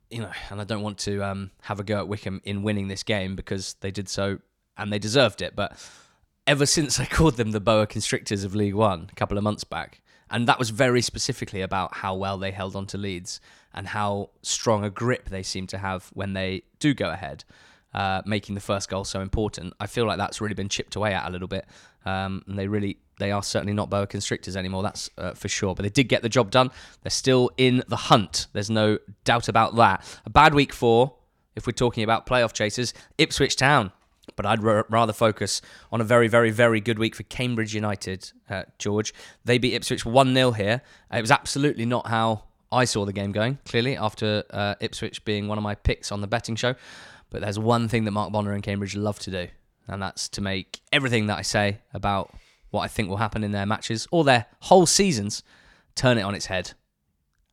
you know, And I don't want to um, have a go at Wickham in winning this game because they did so and they deserved it. But ever since I called them the boa constrictors of League One a couple of months back, and that was very specifically about how well they held on to leads and how strong a grip they seem to have when they do go ahead, uh, making the first goal so important. I feel like that's really been chipped away at a little bit um, and they really they are certainly not boa constrictors anymore that's uh, for sure but they did get the job done they're still in the hunt there's no doubt about that a bad week for if we're talking about playoff chasers ipswich town but i'd r- rather focus on a very very very good week for cambridge united uh, george they beat ipswich 1-0 here it was absolutely not how i saw the game going clearly after uh, ipswich being one of my picks on the betting show but there's one thing that mark bonner and cambridge love to do and that's to make everything that i say about what I think will happen in their matches or their whole seasons, turn it on its head,